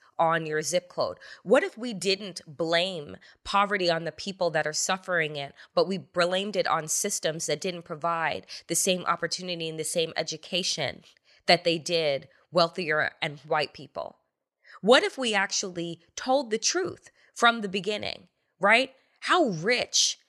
on your zip code? What if we didn't blame poverty on the people that are suffering it, but we blamed it on systems that didn't provide the same opportunity and the same education that they did wealthier and white people? What if we actually told the truth from the beginning, right? How rich